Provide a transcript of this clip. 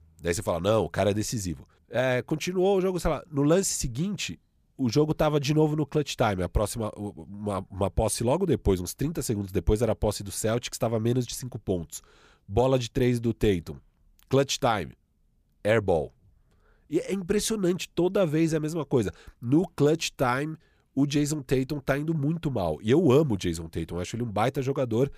Daí você fala, não, o cara é decisivo. É, continuou o jogo, sei lá, no lance seguinte, o jogo tava de novo no clutch time. A próxima, uma, uma posse logo depois, uns 30 segundos depois, era a posse do Celtics, tava menos de cinco pontos. Bola de três do Tatum. Clutch time. Airball. E é impressionante, toda vez é a mesma coisa. No clutch time, o Jason Tatum tá indo muito mal. E eu amo o Jason Tatum, acho ele um baita jogador,